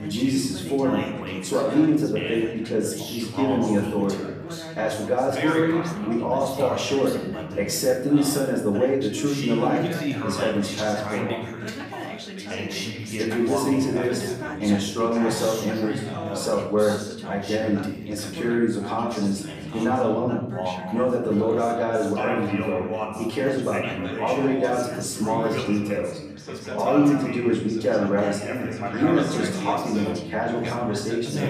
Jesus is for me. So I lean into the faith because he's given me authority. As for God's glory, we all fall short. Accepting his son as the way, the truth, and the life is heaven's passport. If you're listening to this and you're struggling with self image, self worth, identity, insecurities, or confidence, you're not alone. Know that the Lord our God is wherever you go. He cares about you all the way down to the smallest details. All you need to do is reach out and grab his hand. Even that's just talking to him, casual conversation,